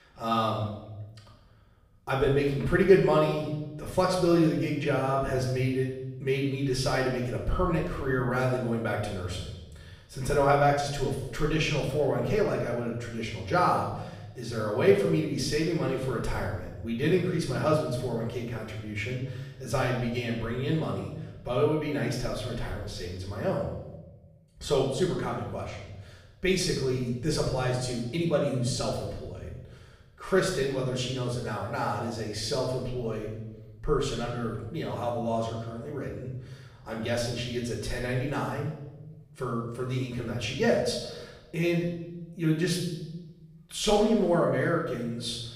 Um, I've been making pretty good money. The flexibility of the gig job has made it made me decide to make it a permanent career rather than going back to nursing. Since I don't have access to a f- traditional 401k like I would a traditional job, is there a way for me to be saving money for retirement? We did increase my husband's 401k contribution as I began bringing in money, but it would be nice to have some retirement savings of my own. So, super common question. Basically, this applies to anybody who's self-employed. Kristen, whether she knows it now or not, is a self-employed person under, you know, how the laws are currently written. I'm guessing she gets a 1099 for, for the income that she gets. And, you know, just so many more Americans